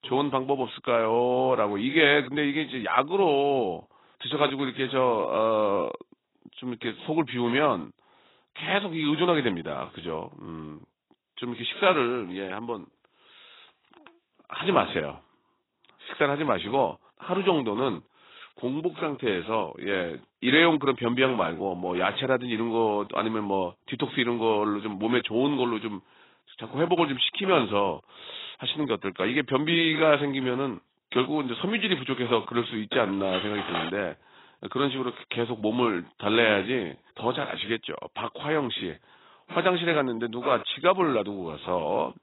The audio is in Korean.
좋은 방법 없을까요? 라고 이게 근데 이게 이제 약으로 드셔 가지고 이렇게 저좀 어 이렇게 속을 비우면 계속 이 의존하게 됩니다. 그죠? 음. 좀 이렇게 식사를 예 한번 하지 마세요. 식사를 하지 마시고 하루 정도는 공복 상태에서 예 일회용 그런 변비약 말고 뭐 야채라든지 이런 거 아니면 뭐 디톡스 이런 걸로 좀 몸에 좋은 걸로 좀 자꾸 회복을 좀 시키면서 하시는 게 어떨까 이게 변비가 생기면은 결국은 이제 섬유질이 부족해서 그럴 수 있지 않나 생각이 드는데 그런 식으로 계속 몸을 달래야지 더잘 아시겠죠 박화영 씨 화장실에 갔는데 누가 지갑을 놔두고 가서